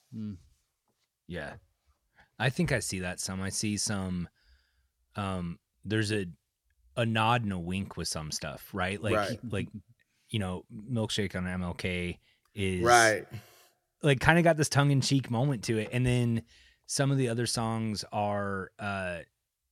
Yeah. I think I see that some. I see some. Um, there's a a nod and a wink with some stuff, right? Like right. like, you know, milkshake on MLK is right like kind of got this tongue-in-cheek moment to it. And then some of the other songs are